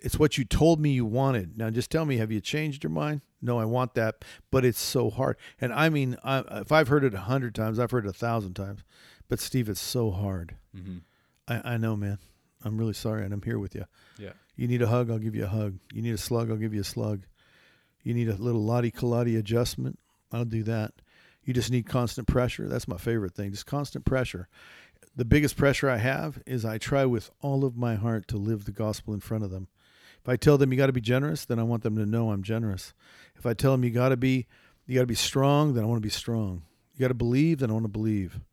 It's what you told me you wanted. Now just tell me, have you changed your mind? No, I want that, but it's so hard. And I mean, I, if I've heard it a hundred times, I've heard it a thousand times. But Steve, it's so hard. Mm-hmm. I, I know, man. I'm really sorry and I'm here with you. Yeah. You need a hug, I'll give you a hug. You need a slug, I'll give you a slug. You need a little lottie kalate adjustment, I'll do that. You just need constant pressure. That's my favorite thing. Just constant pressure. The biggest pressure I have is I try with all of my heart to live the gospel in front of them. If I tell them you gotta be generous, then I want them to know I'm generous. If I tell them you gotta be you gotta be strong, then I wanna be strong. You gotta believe, then I want to believe